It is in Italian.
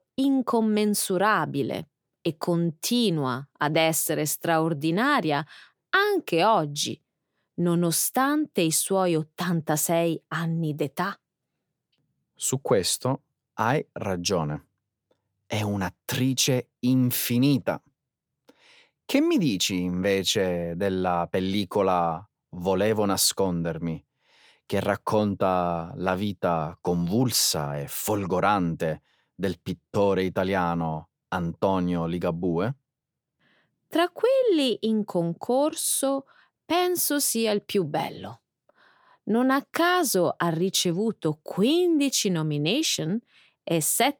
incommensurabile e continua ad essere straordinaria anche oggi, nonostante i suoi 86 anni d'età. Su questo hai ragione. È un'attrice infinita. Che mi dici invece della pellicola Volevo nascondermi, che racconta la vita convulsa e folgorante del pittore italiano Antonio Ligabue? Tra quelli in concorso penso sia il più bello. Non a caso ha ricevuto 15 nomination e